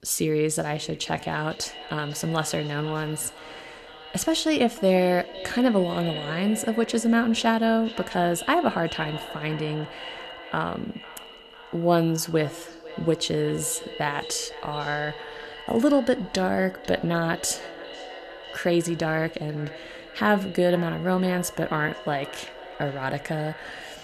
series that I should check out, um, some lesser known ones, especially if they're kind of along the lines of Witches of Mountain Shadow, because I have a hard time finding um, ones with witches that are a little bit dark but not crazy dark and have a good amount of romance but aren't like erotica.